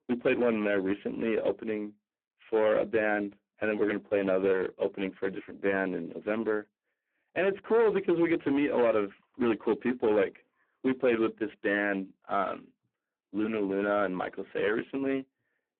we played one there recently opening for a band and then we're going to play another opening for a different band in november and it's cool because we get to meet a lot of really cool people like we played with this band um, luna luna and michael sayer recently